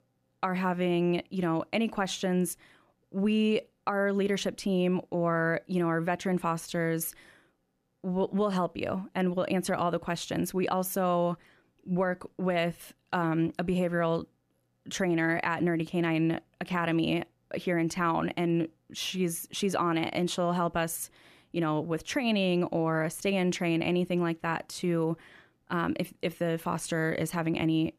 are having, you know, any questions, we our leadership team or, you know, our veteran fosters will we'll help you and will answer all the questions. We also work with um, a behavioral trainer at Nerdy Canine Academy here in town and she's she's on it and she'll help us you know, with training or stay in train, anything like that to um, if, if the foster is having any